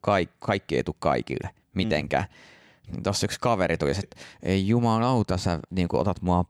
kaikki etu kaikille mitenkään. Mm. Niin tossa yksi kaveri tuli ja että ei jumala sä niin kuin otat mua